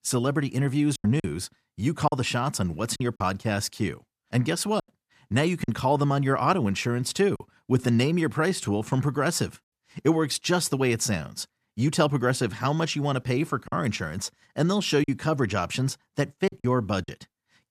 celebrity interviews or news, you call the shots on What's in Your Podcast queue. And guess what? Now you can call them on your auto insurance too with the Name Your Price tool from Progressive. It works just the way it sounds. You tell Progressive how much you want to pay for car insurance, and they'll show you coverage options that fit your budget.